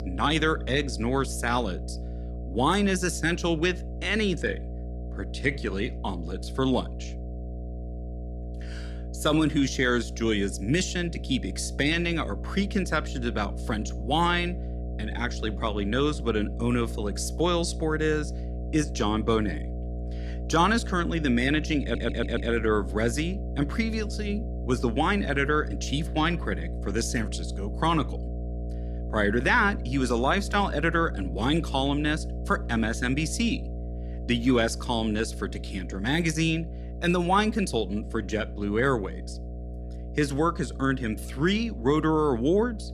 neither eggs nor salads. Wine is essential with anything, particularly omelets for lunch." Someone who shares Julia's mission to keep expanding our preconceptions about French wine and actually probably knows what an onophilic spoil sport is. Is John Bonet. John is currently the managing editor of Resi and previously was the wine editor and chief wine critic for the San Francisco Chronicle. Prior to that, he was a lifestyle editor and wine columnist for MSNBC, the U.S. columnist for Decanter Magazine, and the wine consultant for JetBlue Airways. His work has earned him three Rotor Awards,